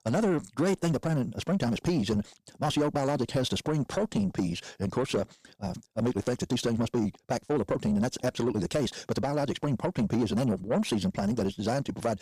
Another great thing to plant in springtime is peas. And Mossy Oak Biologic has the spring protein peas. And of course, uh, I immediately think that these things must be packed full of protein, and that's absolutely the case. But the Biologic Spring Protein Pea is an annual warm season planting that is designed to provide